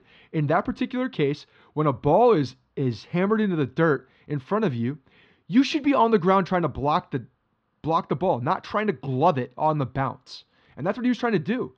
in that particular case, when a ball is, is hammered into the dirt in front of you, you should be on the ground trying to block the Block the ball, not trying to glove it on the bounce, and that's what he was trying to do.